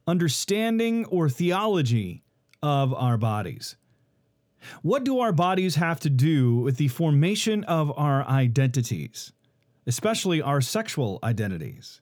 understanding or theology of our bodies? What do our bodies have to do with the formation of our identities? especially our sexual identities.